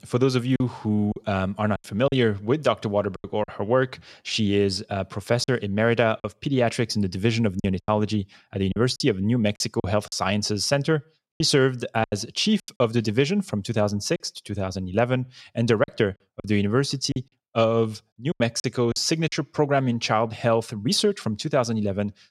for those of you who um, are not familiar with Dr. Waterberg or her work, she is a professor emerita of pediatrics in the division of neonatology at the University of New Mexico Health Sciences Center. She served as chief of the division from 2006 to 2011 and director of the University of New Mexico's signature program in child health research from 2011